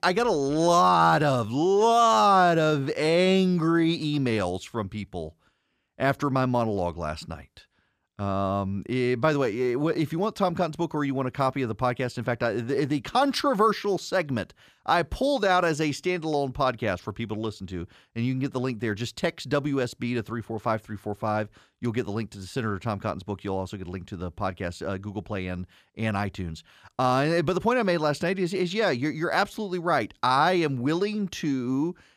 I got a lot of, lot of angry emails from people after my monologue last night. Um, it, by the way, it, if you want Tom Cotton's book or you want a copy of the podcast, in fact, I, the, the controversial segment I pulled out as a standalone podcast for people to listen to, and you can get the link there. Just text WSB to three four five three four five. You'll get the link to the Senator Tom Cotton's book. You'll also get a link to the podcast uh, Google Play and and iTunes. Uh, but the point I made last night is, is yeah, you're, you're absolutely right. I am willing to